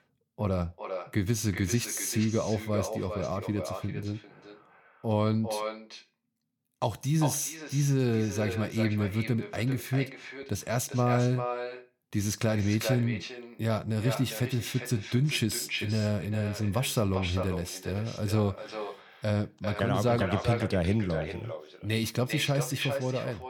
oder gewisse Gesichtszüge aufweist, die auf eure Art wiederzufinden sind. Und auch dieses, diese, sage ich mal, Ebene wird damit eingeführt, dass erstmal dieses kleine Mädchen ja eine richtig fette Pfütze Dünnschiss in der in, in so einem Waschsalon hinterlässt ja also äh, man kann ja, sagen ich glaube die pinkelt da hin glaube ich oder nee ich glaube sie scheißt sich vor Freude ein